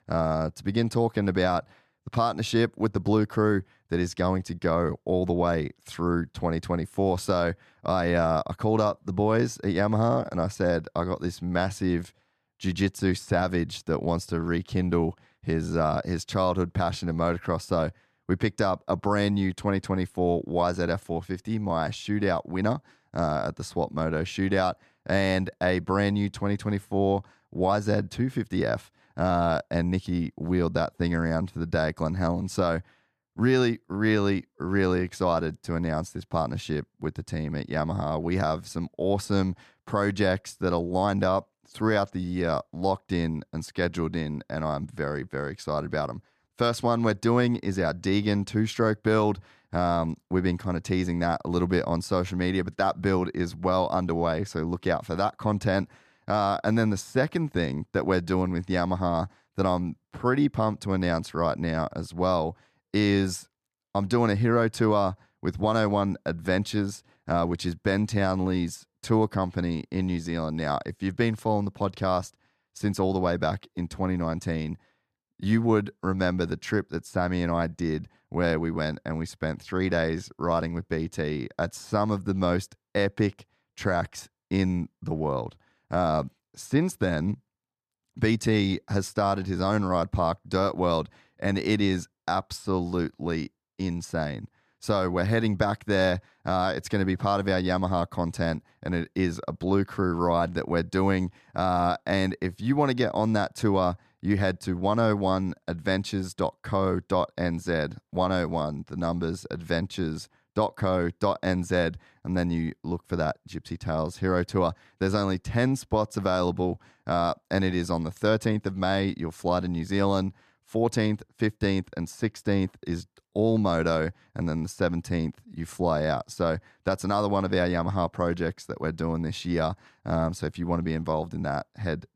to begin talking about the partnership with the Blue Crew that is going to go all the way through 2024. So I uh, I called up the boys at Yamaha, and I said I got this massive jujitsu savage that wants to rekindle his uh, his childhood passion in motocross. So. We picked up a brand new 2024 YZF450, my shootout winner uh, at the Swap Moto shootout, and a brand new 2024 YZ250F. Uh, and Nikki wheeled that thing around for the day at Glen Helen. So, really, really, really excited to announce this partnership with the team at Yamaha. We have some awesome projects that are lined up throughout the year, locked in and scheduled in, and I'm very, very excited about them. First, one we're doing is our Deegan two stroke build. Um, we've been kind of teasing that a little bit on social media, but that build is well underway. So look out for that content. Uh, and then the second thing that we're doing with Yamaha that I'm pretty pumped to announce right now as well is I'm doing a hero tour with 101 Adventures, uh, which is Ben Townley's tour company in New Zealand. Now, if you've been following the podcast since all the way back in 2019, you would remember the trip that Sammy and I did where we went and we spent three days riding with BT at some of the most epic tracks in the world. Uh, since then, BT has started his own ride park, Dirt World, and it is absolutely insane. So we're heading back there. Uh, it's going to be part of our Yamaha content, and it is a Blue Crew ride that we're doing. Uh, and if you want to get on that tour, you head to 101adventures.co.nz, 101, the numbers, adventures.co.nz, and then you look for that Gypsy Tales Hero Tour. There's only 10 spots available, uh, and it is on the 13th of May, you'll fly to New Zealand. 14th, 15th, and 16th is all moto, and then the 17th, you fly out. So that's another one of our Yamaha projects that we're doing this year. Um, so if you want to be involved in that, head